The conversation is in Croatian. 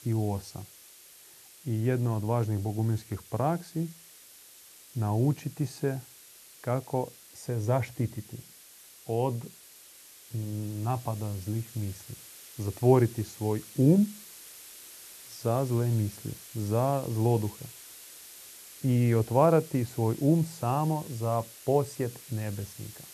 i osa. I jedna od važnih bogumirskih praksi, naučiti se, kako se zaštititi od napada zlih misli. Zatvoriti svoj um za zle misli, za zloduhe. I otvarati svoj um samo za posjet nebesnika.